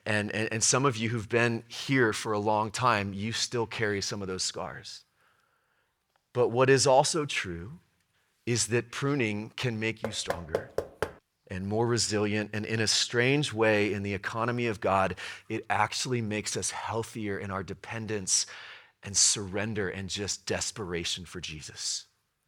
and, and, and some of you who've been here for a long time, you still carry some of those scars. But what is also true is that pruning can make you stronger. And more resilient, and in a strange way, in the economy of God, it actually makes us healthier in our dependence and surrender and just desperation for Jesus.